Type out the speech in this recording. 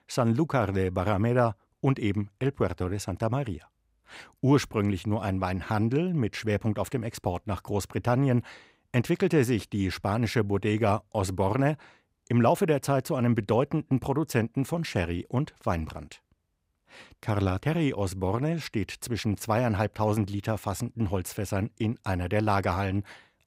Sanlúcar de Barrameda und eben El Puerto de Santa Maria. Ursprünglich nur ein Weinhandel mit Schwerpunkt auf dem Export nach Großbritannien, entwickelte sich die spanische Bodega Osborne im Laufe der Zeit zu einem bedeutenden Produzenten von Sherry und Weinbrand. Carla Terry Osborne steht zwischen zweieinhalbtausend Liter fassenden Holzfässern in einer der Lagerhallen,